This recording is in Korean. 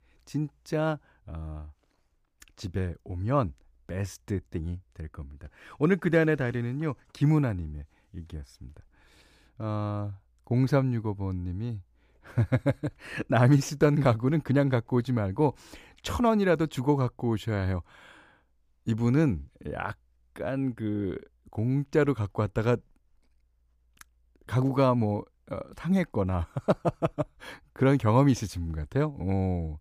진짜 어, 집에 오면 베스트 띵이 될 겁니다 오늘 그대안에 다리는요 김훈아님의 얘기였습니다 어, 0 3 6 5번님이 남이 쓰던 가구는 그냥 갖고 오지 말고 천원이라도 주고 갖고 오셔야 해요 이분은 약간 그 공짜로 갖고 왔다가 가구가 뭐 상했거나 그런 경험이 있으신 것 같아요. 어.